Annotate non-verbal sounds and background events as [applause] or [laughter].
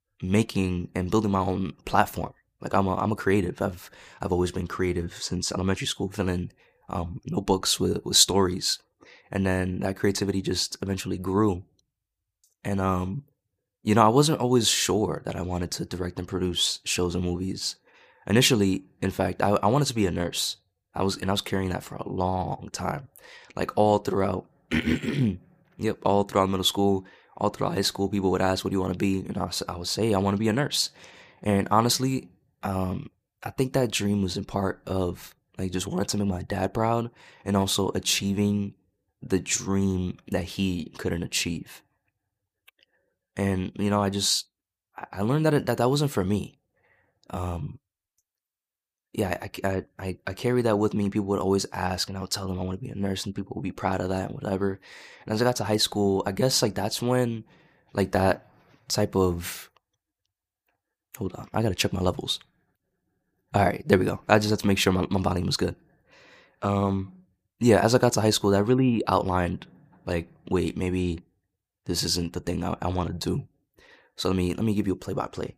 making and building my own platform. Like I'm a, I'm a creative. I've, I've always been creative since elementary school, filling um, notebooks with, with stories, and then that creativity just eventually grew, and um, you know I wasn't always sure that I wanted to direct and produce shows and movies. Initially, in fact, I, I wanted to be a nurse. I was and I was carrying that for a long time, like all throughout. [clears throat] yep, all throughout middle school, all throughout high school, people would ask, "What do you want to be?" And I I would say, "I want to be a nurse." And honestly, um, I think that dream was in part of like just wanted to make my dad proud and also achieving the dream that he couldn't achieve and you know i just i learned that it, that, that wasn't for me um yeah I I, I I carry that with me people would always ask and i would tell them i want to be a nurse and people would be proud of that and whatever and as i got to high school i guess like that's when like that type of hold on i gotta check my levels all right, there we go. I just have to make sure my, my volume was good. Um, yeah, as I got to high school, that really outlined like, wait, maybe this isn't the thing I, I want to do. So let me let me give you a play by play.